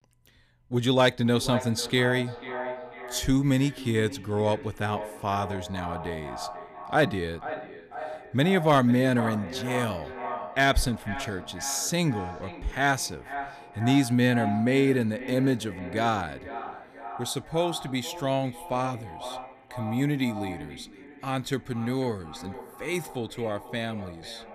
Would you like to know something scary? Too many kids grow up without fathers nowadays. I did. Many of our men are in jail, absent from churches, single or passive, and these men are made in the image of God. We're supposed to be strong fathers, community leaders, entrepreneurs, and faithful to our families.